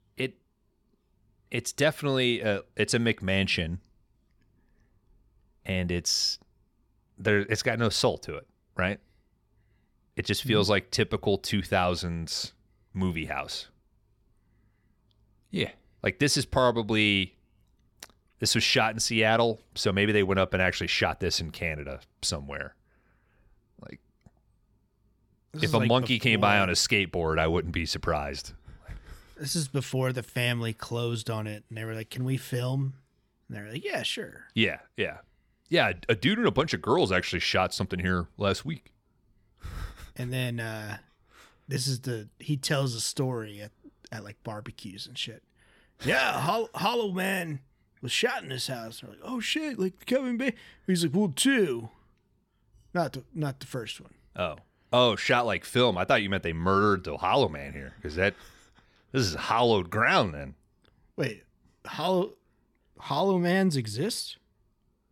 It, it's definitely a, it's a mcmansion and it's there it's got no soul to it right it just feels like typical 2000s movie house yeah like this is probably this was shot in seattle so maybe they went up and actually shot this in canada somewhere like this if a like monkey before, came by on a skateboard i wouldn't be surprised this is before the family closed on it and they were like can we film and they're like yeah sure yeah yeah yeah a dude and a bunch of girls actually shot something here last week and then uh this is the he tells a story at, at like barbecues and shit yeah Hol- Hollow Man was shot in this house. like, oh shit, like Kevin Bay. He's like, Well, two. Not the not the first one. oh oh shot like film. I thought you meant they murdered the hollow man here. Cause that this is hollowed ground then. Wait, hollow hollow man's exists